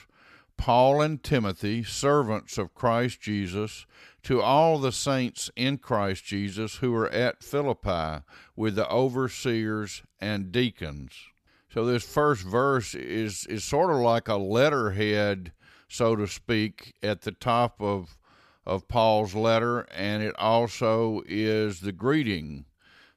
Paul and Timothy, servants of Christ Jesus, to all the saints in Christ Jesus who are at Philippi with the overseers and deacons. So this first verse is, is sort of like a letterhead, so to speak, at the top of. Of Paul's letter, and it also is the greeting